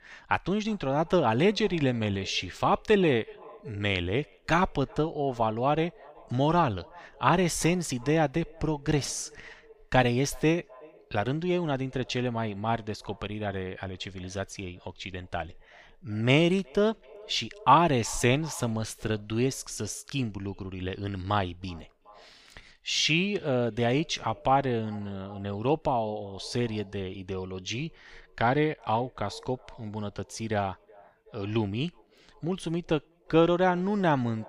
atunci, dintr-o dată, alegerile mele și faptele mele capătă o valoare morală. Are sens ideea de progres, care este, la rândul ei, una dintre cele mai mari descoperiri ale, ale civilizației occidentale. Merită și are sens să mă străduiesc să schimb lucrurile în mai bine. Și de aici apare în, în Europa o, o serie de ideologii care au ca scop îmbunătățirea lumii, mulțumită cărora nu ne-am